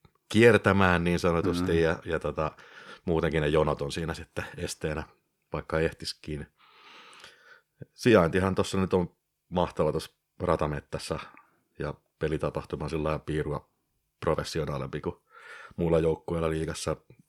kiertämään niin sanotusti, mm-hmm. ja, ja tota, muutenkin ne jonot on siinä sitten esteenä, vaikka ehtiskiin. Sijaintihan tuossa nyt on mahtava tuossa ratamettässä, ja pelitapahtuma on sillä piirua professionaalempi kuin muilla joukkueella liikassa,